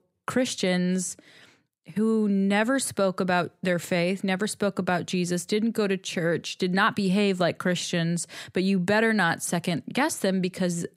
Christians who never spoke about their faith, never spoke about Jesus, didn't go to church, did not behave like Christians, but you better not second guess them because